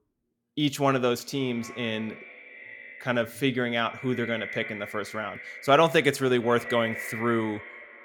each one of those teams in kind of figuring out who they're going to pick in the first round so i don't think it's really worth going through